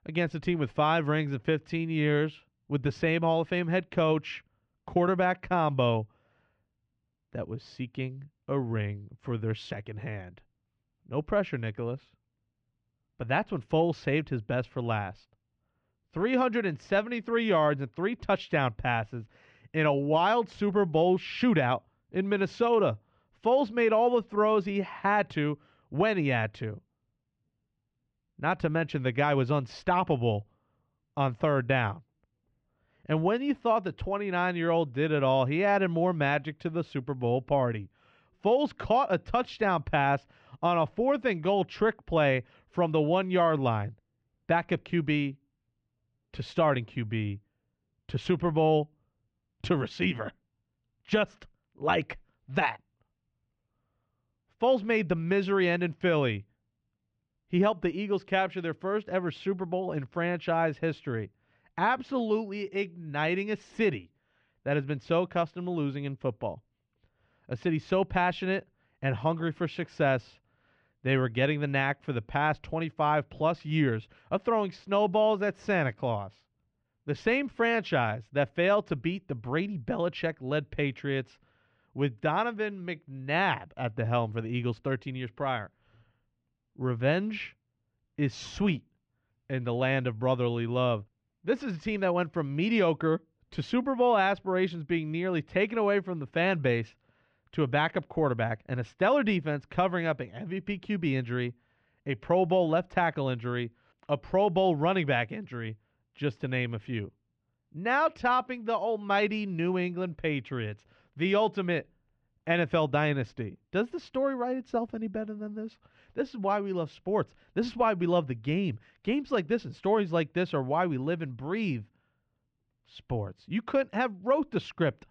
against a team with five rings in 15 years with the same Hall of Fame head coach quarterback combo that was seeking a ring for their second hand. No pressure, Nicholas. But that's when Foles saved his best for last. 373 yards and three touchdown passes in a wild Super Bowl shootout in Minnesota. Foles made all the throws he had to when he had to. Not to mention, the guy was unstoppable on third down. And when you thought the 29 year old did it all, he added more magic to the Super Bowl party. Foles caught a touchdown pass on a fourth and goal trick play from the one yard line. Backup QB to starting QB to Super Bowl to receiver. Just like that. Foles made the misery end in Philly. He helped the Eagles capture their first ever Super Bowl in franchise history, absolutely igniting a city that has been so accustomed to losing in football. A city so passionate and hungry for success, they were getting the knack for the past 25 plus years of throwing snowballs at Santa Claus. The same franchise that failed to beat the Brady Belichick led Patriots with Donovan McNabb at the helm for the Eagles 13 years prior. Revenge is sweet in the land of brotherly love. This is a team that went from mediocre to Super Bowl aspirations being nearly taken away from the fan base to a backup quarterback and a stellar defense covering up an MVP QB injury, a pro bowl left tackle injury, a pro bowl running back injury, just to name a few. Now topping the almighty New England Patriots, the ultimate NFL dynasty. Does the story write itself any better than this? This is why we love sports. This is why we love the game. Games like this and stories like this are why we live and breathe sports. You couldn't have wrote the script